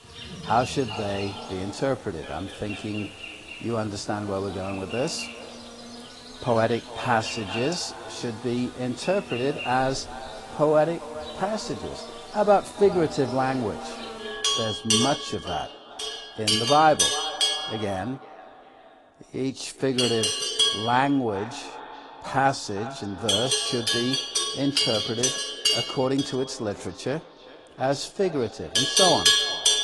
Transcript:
How should they be interpreted? I'm thinking you understand where we're going with this. Poetic passages should be interpreted as poetic passages. How about figurative language? There's much of that in the Bible. Again, each figurative language, passage, and verse should be. Interpreted according to its literature as figurative, and so on.